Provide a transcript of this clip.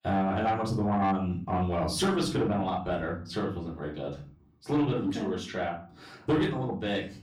Uh, and I went to the one on on Well. Service could have been a lot better. Service wasn't very good. It's a little bit of a okay. tourist trap. They're getting a little big.